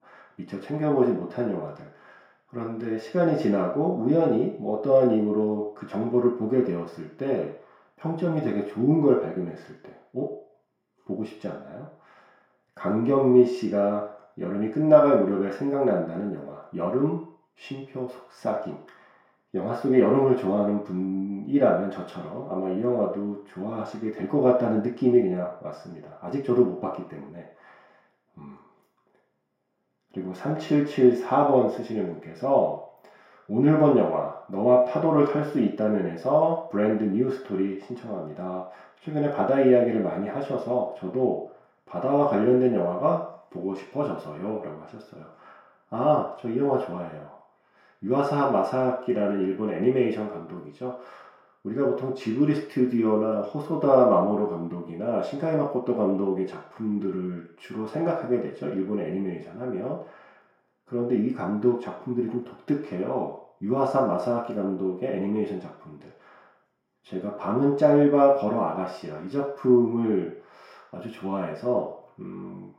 미처 챙겨보지 못한 영화들. 그런데 시간이 지나고 우연히 뭐 어떠한 이유로 그 정보를 보게 되었을 때 평점이 되게 좋은 걸 발견했을 때 어? 보고 싶지 않나요? 강경미 씨가 여름이 끝나갈 무렵에 생각난다는 영화 여름 쉼표 속삭임 영화 속에 여름을 좋아하는 분이라면 저처럼 아마 이 영화도 좋아하시게 될것 같다는 느낌이 그냥 왔습니다. 아직 저도 못 봤기 때문에 음 그리고 3774번 쓰시는 분께서 오늘 본 영화 너와 파도를 탈수 있다면 에서 브랜드 뉴스 스토리 신청합니다. 최근에 바다 이야기를 많이 하셔서 저도 바다와 관련된 영화가 보고 싶어져서요 라고 하셨어요. 아저이 영화 좋아해요. 유아사 마사키라는 일본 애니메이션 감독이죠. 우리가 보통 지브리 스튜디오나 호소다 마모로 감독이나 신카이 마코토 감독의 작품들을 주로 생각하게 되죠 일본 애니메이션 하면 그런데 이 감독 작품들이 좀 독특해요 유하사 마사키 감독의 애니메이션 작품들 제가 밤은 짧아 걸어 아가씨야 이 작품을 아주 좋아해서 음,